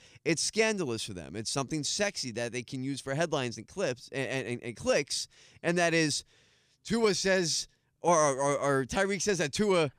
it's scandalous for them. It's something sexy that they can use for headlines and clips and, and, and clicks. And that is, Tua says or or, or, or Tyreek says that Tua